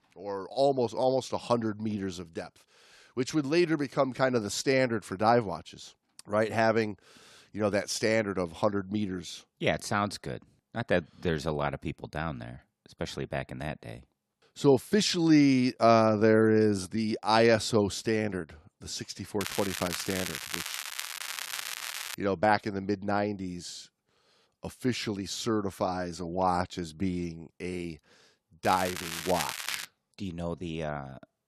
or almost almost hundred meters of depth, which would later become kind of the standard for dive watches, right? Having you know that standard of hundred meters. Yeah, it sounds good. Not that there's a lot of people down there, especially back in that day. So officially, uh, there is the ISO standard, the 6425 standard, which you know, back in the mid '90s, officially certifies a watch as being a diving watch. Do you know